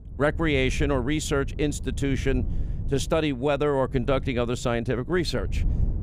recreation or research institution to study weather or conducting other scientific research.